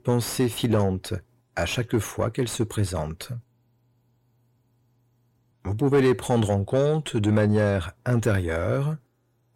pensées filantes à chaque fois qu'elles se présentent. Vous pouvez les prendre en compte de manière intérieure,